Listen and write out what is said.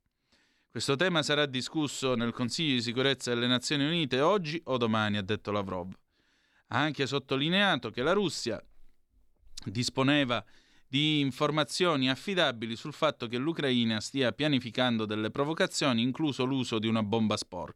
Questo tema sarà discusso nel Consiglio di sicurezza delle Nazioni Unite oggi o domani, ha detto Lavrov. Ha anche sottolineato che la Russia. Disponeva di informazioni affidabili sul fatto che l'Ucraina stia pianificando delle provocazioni, incluso l'uso di una bomba